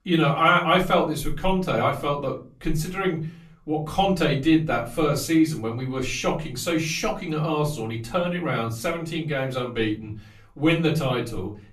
you know I I felt this with Conte. I felt that considering. What Conte did that first season, when we were shocking, so shocking at Arsenal, and he turned it round, seventeen games unbeaten, win the title.